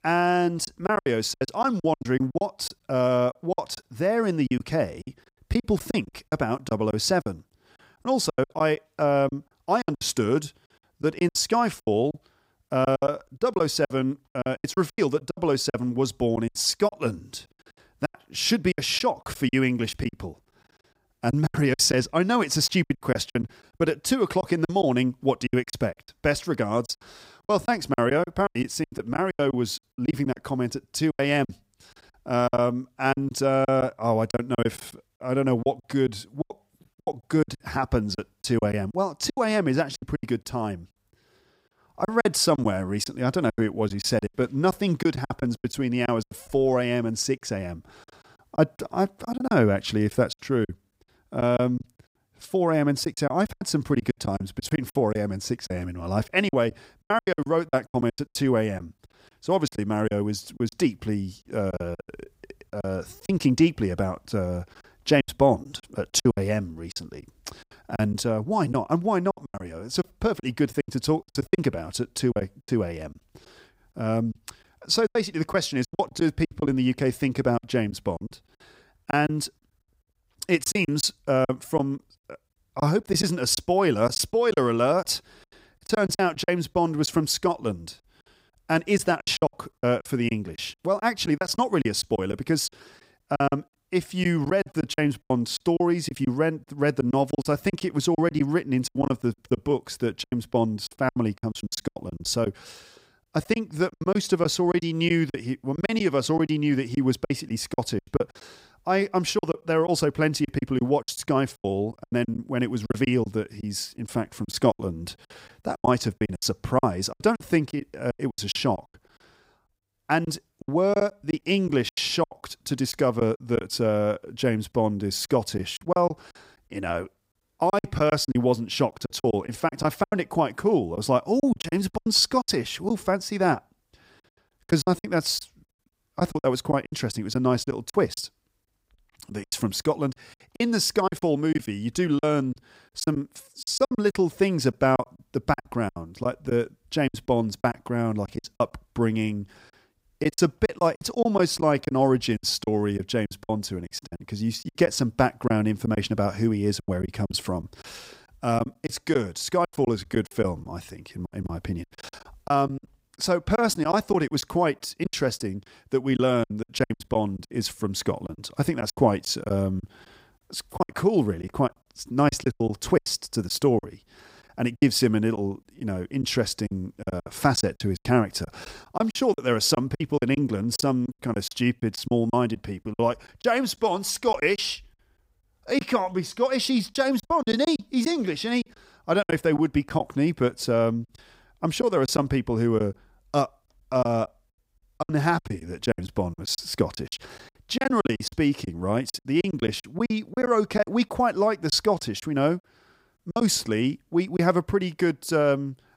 and Mario says, I'm wondering what uh, what there in the UK people think about 007, and also I um, I understood that in Skyfall. Uh, 007. Uh, it's revealed that 007 was born in Scotland. That should be a shock for you English people. And Mario says, "I know it's a stupid question, but at two o'clock in the morning, what do you expect?" Best regards. Well, thanks, Mario. Apparently, it seems that Mario was leaving that comment at two a.m. Um, and uh, oh, I don't know if I don't know what good what what good happens at two a.m. Well, two a.m. is actually pretty good time. I read somewhere recently. I don't know who it was who said it, but nothing good happens between the hours of four a.m. and six a.m. I, I, I don't know actually if that's true. Um, four a.m. and six a.m. I've had some pretty good times between four a.m. and six a.m. in my life. Anyway, Mario wrote that comment at two a.m. So obviously Mario was was deeply uh, uh, thinking deeply about uh, James Bond at two a.m. recently. And uh, why not? And why not, Mario? It's a perfectly good thing to talk to think about at 2 a.m. 2 a. Um, so, basically, the question is what do people in the UK think about James Bond? And it seems uh, from I hope this isn't a spoiler, spoiler alert. It turns out James Bond was from Scotland. And is that a shock uh, for the English? Well, actually, that's not really a spoiler because. Um, if you read the James Bond stories, if you read, read the novels, I think it was already written into one of the, the books that James Bond's family comes from Scotland. So I think that most of us already knew that he, well, many of us already knew that he was basically Scottish. But I, I'm sure that there are also plenty of people who watched Skyfall. And then when it was revealed that he's in fact from Scotland, that might have been a surprise. I don't think it, uh, it was a shock. And were the English shocked to discover that uh, James Bond is Scottish? Well, you know, I personally wasn't shocked at all. In fact, I found it quite cool. I was like, "Oh, James Bond's Scottish. Well, fancy that." Cuz I think that's I thought that was quite interesting. It was a nice little twist that he's from Scotland. In the Skyfall movie, you do learn some some little things about the background, like the James Bond's background, like his upbringing, it's a bit like it's almost like an origin story of James Bond to an extent because you you get some background information about who he is and where he comes from. Um, it's good. Skyfall is a good film I think in my in my opinion. Um, so personally I thought it was quite interesting that we learn that James Bond is from Scotland. I think that's quite um it's quite cool really, quite nice little twist to the story. And it gives him a little, you know, interesting uh, facet to his character. I'm sure that there are some people in England, some kind of stupid, small minded people who are like, James Bond, Scottish. He can't be Scottish. He's James Bond, isn't he? He's English, isn't he? I don't know if they would be Cockney, but um, I'm sure there are some people who are uh, uh, unhappy that James Bond was Scottish. Generally speaking, right, the English, we, we're okay. We quite like the Scottish, you know. Mostly, we, we have a pretty good um,